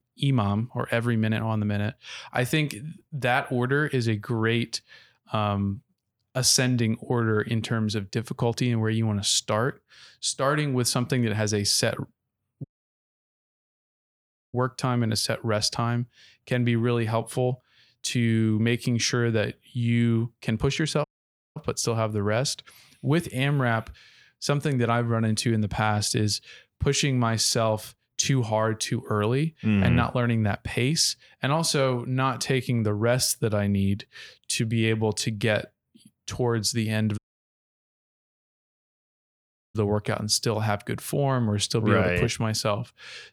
Imam um, or Every Minute on the Minute. I think that order is a great um, ascending order in terms of difficulty and where you want to start. Starting with something that has a set work time and a set rest time can be really helpful to making sure that you can push yourself but still have the rest with AMRAP. Something that I've run into in the past is pushing myself too hard, too early, mm. and not learning that pace, and also not taking the rest that I need to be able to get towards the end of the workout and still have good form or still be right. able to push myself.